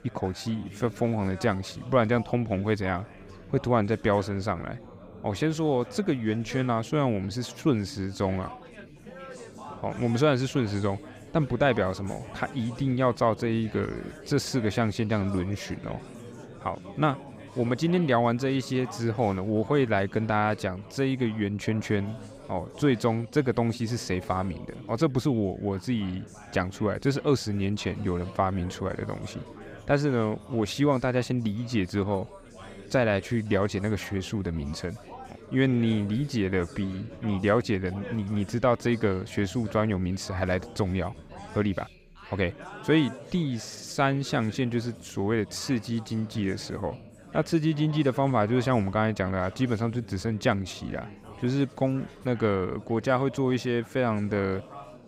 一口气疯疯狂的降息，不然这样通膨会怎样？会突然再飙升上来。哦，先说这个圆圈啊，虽然我们是顺时钟啊，好，我们虽然是顺时钟。但不代表什么，它一定要照这一个这四个象限这样轮巡哦。好，那我们今天聊完这一些之后呢，我会来跟大家讲这一个圆圈圈哦，最终这个东西是谁发明的哦？这不是我我自己讲出来，这是二十年前有人发明出来的东西。但是呢，我希望大家先理解之后，再来去了解那个学术的名称。因为你理解的比你了解的你，你你知道这个学术专有名词还来得重要，合理吧？OK，所以第三象限就是所谓的刺激经济的时候，那刺激经济的方法就是像我们刚才讲的、啊，基本上就只剩降息了，就是公，那个国家会做一些非常的